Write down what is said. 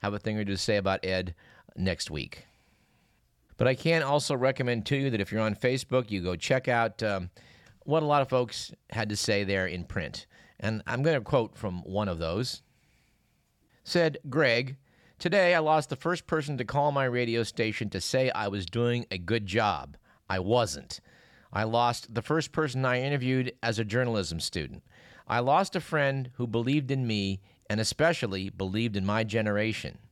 have a thing or two to say about Ed next week. But I can also recommend to you that if you're on Facebook, you go check out. Um, what a lot of folks had to say there in print. And I'm going to quote from one of those. Said Greg, Today I lost the first person to call my radio station to say I was doing a good job. I wasn't. I lost the first person I interviewed as a journalism student. I lost a friend who believed in me and especially believed in my generation.